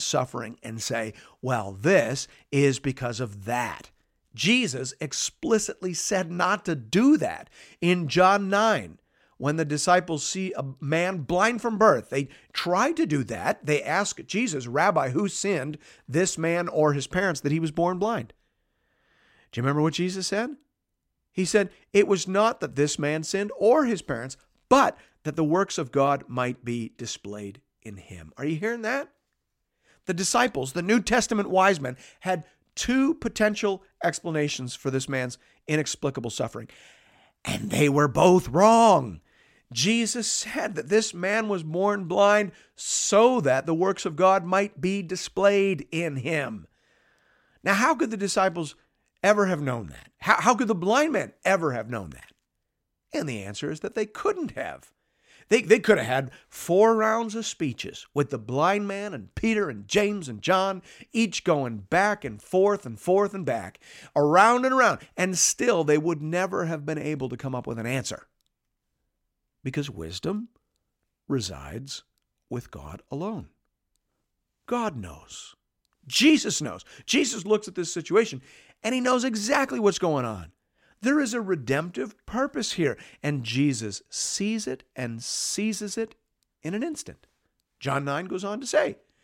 suffering and say, well, this is because of that. Jesus explicitly said not to do that. In John 9, when the disciples see a man blind from birth, they try to do that. They ask Jesus, Rabbi, who sinned this man or his parents that he was born blind? Do you remember what Jesus said? He said, It was not that this man sinned or his parents, but that the works of God might be displayed in him. Are you hearing that? The disciples, the New Testament wise men, had two potential explanations for this man's inexplicable suffering, and they were both wrong. Jesus said that this man was born blind so that the works of God might be displayed in him. Now, how could the disciples? Ever have known that? How, how could the blind man ever have known that? And the answer is that they couldn't have. They, they could have had four rounds of speeches with the blind man and Peter and James and John, each going back and forth and forth and back, around and around, and still they would never have been able to come up with an answer. Because wisdom resides with God alone. God knows. Jesus knows. Jesus looks at this situation and he knows exactly what's going on. There is a redemptive purpose here and Jesus sees it and seizes it in an instant. John 9 goes on to say,